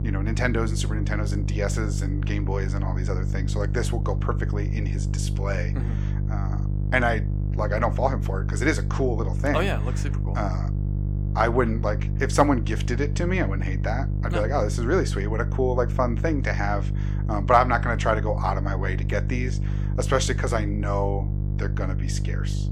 you know, Nintendos and Super Nintendos and DSs and Game Boys and all these other things. So, like, this will go perfectly in his display. Mm-hmm. Uh, and I, like, I don't fall him for it because it is a cool little thing. Oh, yeah. It looks super cool. Uh, I wouldn't, like, if someone gifted it to me, I wouldn't hate that. I'd no. be like, oh, this is really sweet. What a cool, like, fun thing to have. Um, but I'm not going to try to go out of my way to get these especially because i know they're gonna be scarce